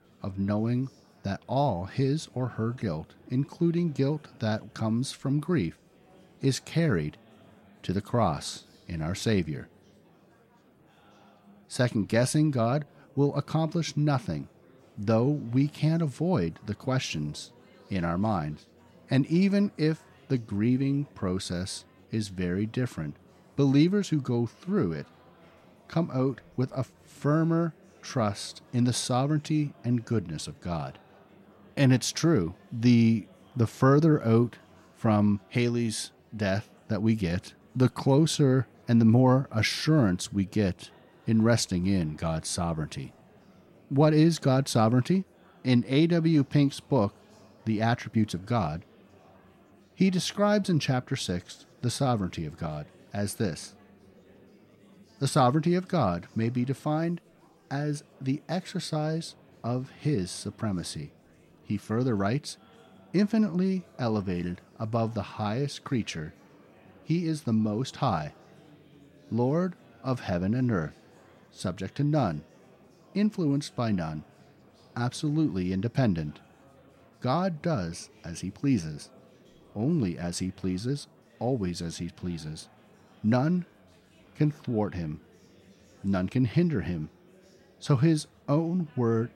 Of knowing that all his or her guilt, including guilt that comes from grief, is carried to the cross in our Savior. Second guessing God will accomplish nothing, though we can't avoid the questions in our minds. And even if the grieving process is very different, believers who go through it come out with a firmer trust in the sovereignty and goodness of God. And it's true, the the further out from Haley's death that we get, the closer and the more assurance we get in resting in God's sovereignty. What is God's sovereignty? In A.W. Pink's book, The Attributes of God, he describes in chapter 6, the sovereignty of God as this. The sovereignty of God may be defined as the exercise of his supremacy, he further writes infinitely elevated above the highest creature, he is the most high, Lord of heaven and earth, subject to none, influenced by none, absolutely independent. God does as he pleases, only as he pleases, always as he pleases. None can thwart him, none can hinder him. So his own word